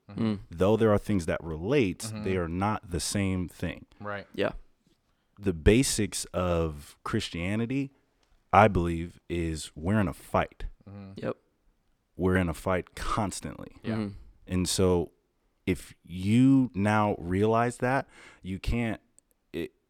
Though there are things that relate, mm-hmm. they are not the same thing. Right. Yeah. The basics of Christianity, I believe, is we're in a fight. Mm-hmm. Yep. We're in a fight constantly. Yeah. Mm-hmm. And so. If you now realize that you can't,